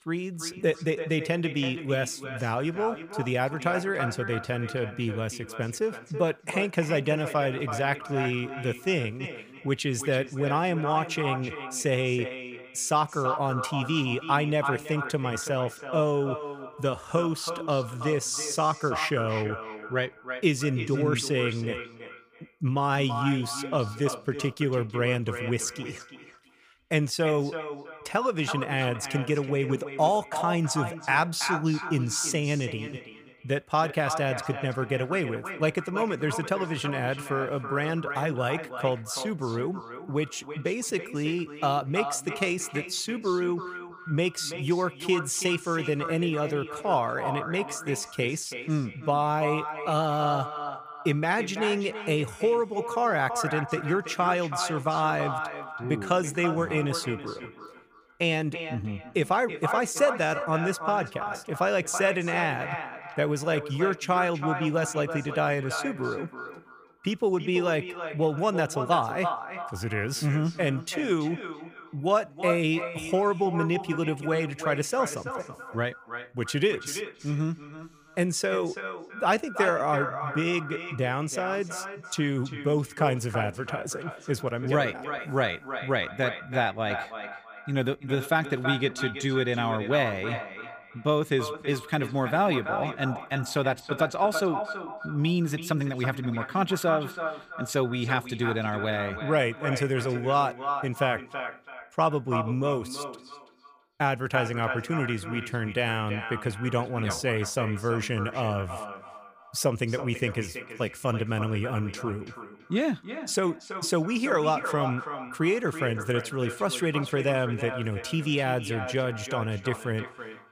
reads. They, they they tend to be less valuable to the advertiser, and so they tend to be less expensive. But Hank has identified exactly the thing, which is that when I am watching, say, soccer on TV, I never think to myself, "Oh, the host of this soccer show right is endorsing." Mm my use of this particular brand of whiskey. And so television ads can get away with all kinds of absolute insanity that podcast ads could never get away with. Like at the moment, there's a television ad for a brand I like called Subaru, which basically uh, makes the case that Subaru makes your kids safer than any other car. And it makes this case mm. by, uh, Imagining a horrible car accident that your child survived Ooh, because they were no. in a Subaru, and mm-hmm. if I if I said that on this podcast, if I like said an ad that was like your child will be less likely to die in a Subaru, people would be like, "Well, one, that's a lie because it is, mm-hmm. and two, what a horrible manipulative way to try to sell something, right? Which it is, mm-hmm. and so." I think there are big downsides to both kinds of advertising is what I'm getting. Right. At. Right. Right. That that like, you know, the the fact that we get to do it in our way, both is is kind of more valuable. And and so that's but that's also means it's something that we have to be more conscious of. And so we have to do it in our way. Right. And so there's a lot, in fact, probably most advertising opportunities we turn down because we don't want to yeah. say some version of something that we think is like fundamentally untrue. Yeah. So so we hear a lot from creator friends that it's really frustrating for them that you know TV ads are judged on a different